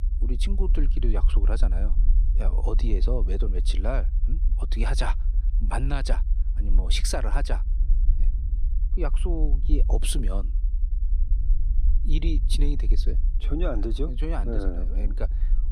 우리 친구들끼리도 약속을 하잖아요. 야, 어디에서, 매도 며칠 날, 음, 어떻게 하자, 만나자, 아니면 뭐, 식사를 하자. 예. 그 약속이 없으면 일이 진행이 되겠어요? 전혀 안 되죠? 네, 전혀 안 네. 되잖아요. 네. 그러니까,